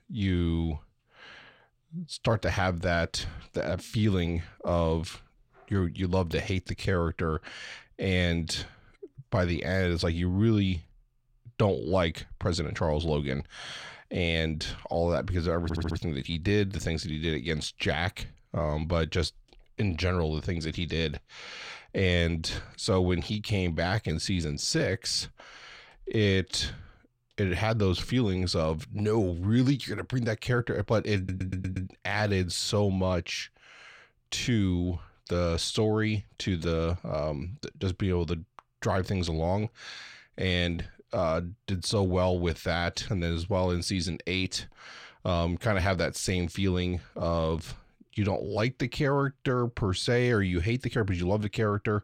you start to have that that feeling of you you love to hate the character and by the end it's like you really don't like President Charles Logan and all of that because of everything that he did, the things that he did against Jack, um, but just in general, the things that he did. And so when he came back in season six, it it had those feelings of no, really, you're gonna bring that character, but it added so much to the story, to the um, just be able to drive things along and. Uh, did so well with that, and then as well in season eight, um, kind of have that same feeling of you don't like the character per se, or you hate the character, but you love the character.